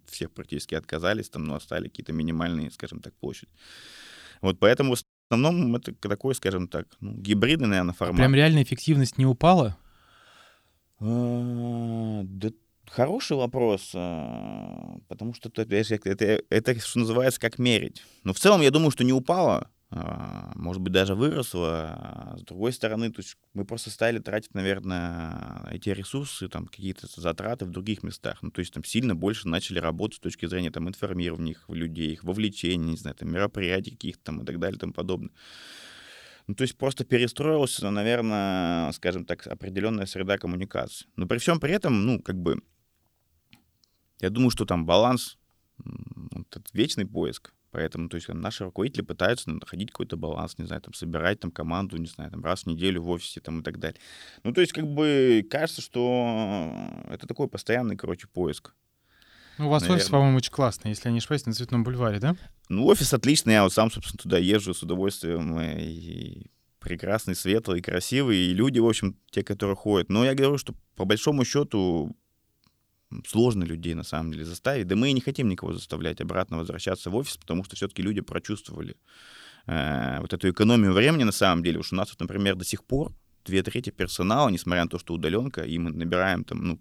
всех практически отказались, там ну остались какие-то минимальные, скажем так площадь. Вот поэтому в основном это такой, скажем так ну, гибридный наверное формат. Прям реальная эффективность не упала? Да хороший вопрос, потому что то это это что называется как мерить. Но в целом я думаю, что не упала может быть, даже выросло. С другой стороны, то есть мы просто стали тратить, наверное, эти ресурсы, там какие-то затраты в других местах. Ну, то есть там сильно больше начали работать с точки зрения там, информирования в их, людей, их вовлечения, не знаю, мероприятий каких-то там, и так далее и тому подобное. Ну, то есть просто перестроилась, наверное, скажем так, определенная среда коммуникации. Но при всем при этом, ну, как бы, я думаю, что там баланс, вот этот вечный поиск, Поэтому, то есть, наши руководители пытаются находить какой-то баланс, не знаю, там, собирать там команду, не знаю, там, раз в неделю в офисе, там, и так далее. Ну, то есть, как бы, кажется, что это такой постоянный, короче, поиск. Ну, у вас Наверное... офис, по-моему, очень классный, если они не ошибаюсь, на Цветном бульваре, да? Ну, офис отличный, я вот сам, собственно, туда езжу с удовольствием, и прекрасный, светлый, и красивый, и люди, в общем, те, которые ходят. Но я говорю, что по большому счету сложно людей на самом деле заставить. Да мы и не хотим никого заставлять обратно возвращаться в офис, потому что все-таки люди прочувствовали Э-э, вот эту экономию времени на самом деле. Уж у нас, например, до сих пор две трети персонала, несмотря на то, что удаленка, и мы набираем там, ну,